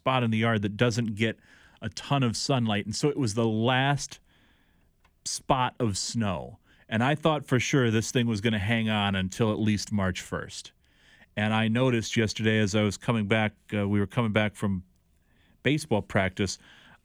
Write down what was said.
in the yard that doesn't get a ton of sunlight. And so it was the last spot of snow. And I thought for sure this thing was going to hang on until at least March 1st. And I noticed yesterday as I was coming back, uh, we were coming back from baseball practice.